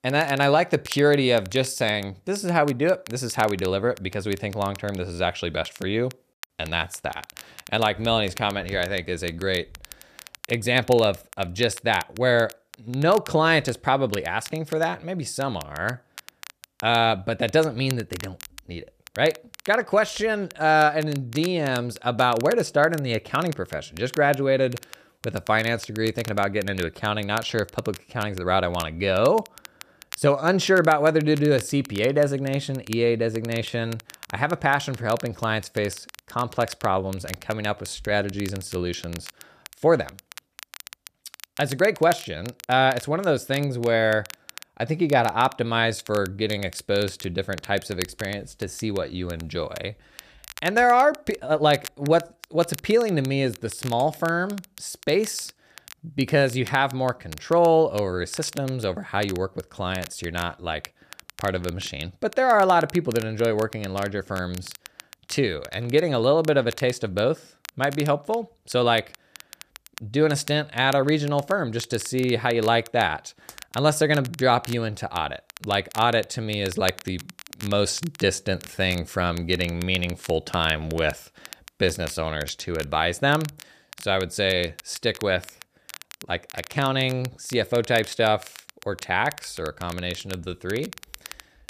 And that, and I like the purity of just saying, "This is how we do it. This is how we deliver it." Because we think long term, this is actually best for you. And that's that. And like Melanie's comment here, I think is a great example of of just that, where no client is probably asking for that. Maybe some are, uh, but that doesn't mean that they don't need it, right? Got a question and uh, in DMs about where to start in the accounting profession. Just graduated. With a finance degree, thinking about getting into accounting, not sure if public accounting is the route I wanna go. So, unsure about whether to do a CPA designation, EA designation. I have a passion for helping clients face complex problems and coming up with strategies and solutions for them. That's a great question. Uh, it's one of those things where I think you gotta optimize for getting exposed to different types of experience to see what you enjoy. And there are like what what's appealing to me is the small firm space because you have more control over systems over how you work with clients you're not like part of a machine but there are a lot of people that enjoy working in larger firms too and getting a little bit of a taste of both might be helpful so like doing a stint at a regional firm just to see how you like that unless they're going to drop you into audit like audit to me is like the most distant thing from getting meaningful time with business owners to advise them. So I would say stick with like accounting, CFO type stuff, or tax or a combination of the three.